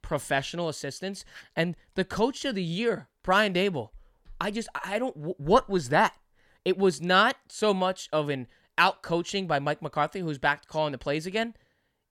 Professional assistance and the coach of the year, Brian Dable. I just, I don't, what was that? It was not so much of an out coaching by Mike McCarthy, who's back to calling the plays again.